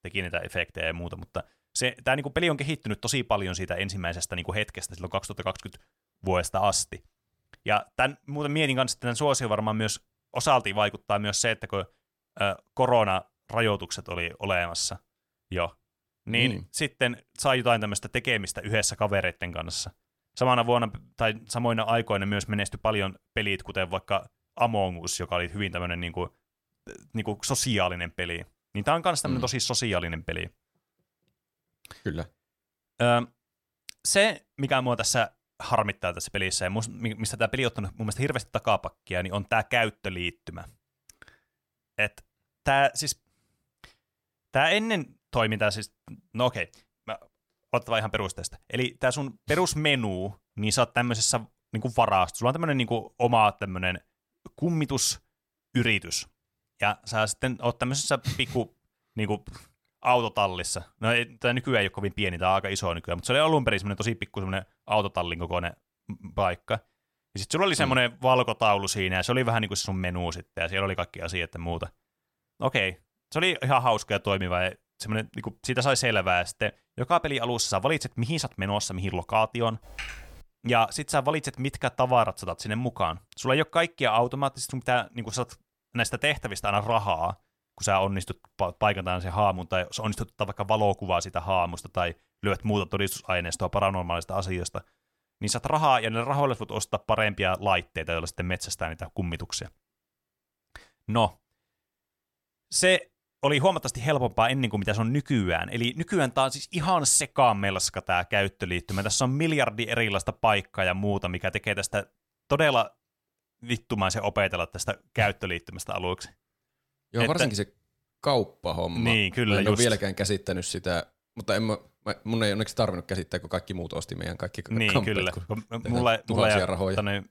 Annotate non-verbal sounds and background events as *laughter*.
teki niitä efektejä ja muuta. Mutta tämä niinku peli on kehittynyt tosi paljon siitä ensimmäisestä niinku hetkestä silloin 2020 vuodesta asti. Ja tämän muuten mietin kanssa, että tämän suosio varmaan myös osalti vaikuttaa myös se, että kun äh, koronarajoitukset oli olemassa. Joo. Niin, niin. sitten sai jotain tämmöistä tekemistä yhdessä kavereiden kanssa. Samana vuonna tai samoina aikoina myös menestyi paljon pelit, kuten vaikka Among Us, joka oli hyvin tämmöinen niinku, niinku sosiaalinen peli. Niin tämä on myös tämmöinen mm. tosi sosiaalinen peli. Kyllä. Öö, se, mikä mua tässä harmittaa tässä pelissä ja mistä tämä peli on ottanut mun mielestä hirveästi takapakkia, niin on tämä käyttöliittymä. tämä siis tämä ennen toiminta, siis, no okei, okay. otetaan ihan perusteesta. Eli tämä sun perusmenu, niin sä oot tämmöisessä niin varastossa, sulla on tämmöinen niin omaa tämmöinen kummitusyritys. Ja sä sitten oot tämmöisessä pikku *tuh* niin kuin, autotallissa. No, tämä nykyään ei oo kovin pieni, tämä aika iso nykyään, mutta se oli alun perin tosi pikku semmonen autotallin kokoinen paikka. Ja sitten sulla oli mm. semmonen valkotaulu siinä, ja se oli vähän niin kuin se sun menu sitten, ja siellä oli kaikki asiat ja muuta. okei, okay. se oli ihan hauska ja toimiva. Ja niinku, siitä sai selvää, sitten joka peli alussa sä valitset, mihin sä menossa, mihin lokaation, ja sitten sä valitset, mitkä tavarat sä sinne mukaan. Sulla ei ole kaikkia automaattisesti, mitä niinku, näistä tehtävistä aina rahaa, kun sä onnistut paikantamaan sen haamun, tai sä onnistut ottaa vaikka valokuvaa sitä haamusta, tai lyöt muuta todistusaineistoa paranormaalista asioista, niin sä rahaa, ja ne rahoille voit ostaa parempia laitteita, joilla sitten metsästää niitä kummituksia. No, se, oli huomattavasti helpompaa ennen kuin mitä se on nykyään. Eli nykyään tämä on siis ihan sekaanmelska tämä käyttöliittymä. Tässä on miljardi erilaista paikkaa ja muuta, mikä tekee tästä todella se opetella tästä käyttöliittymästä aluksi. Joo, varsinkin että, se kauppahomma. Niin, kyllä just. En ole just. vieläkään käsittänyt sitä, mutta en mä, mun ei onneksi tarvinnut käsittää, kun kaikki muut osti meidän kaikki. Niin, kampeet, kyllä. Kun mulla, mulla tuhansia rahoja.